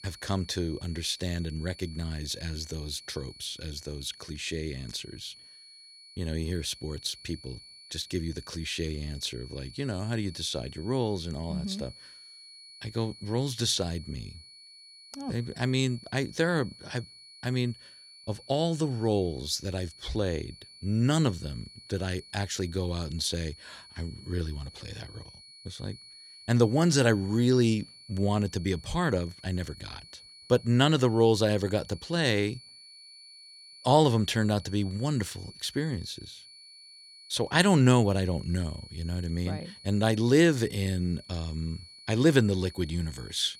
have come to understand and recognize as those tropes as those cliche answers you know you hear sports people just give you the cliche answer of like you know how do you decide your roles and all mm-hmm. that stuff i go roles decide me yeah. i mean i there are i i mean of all the roles that i've played none of them did i actually go out and say i really want to play that role it's like and the ones that i really wanted to be a part of i never got but none of the roles i ever got to play all of them turned out to be wonderful experiences so i don't know what i don't know you know what i mean right. and i live in um, i live in the liquid universe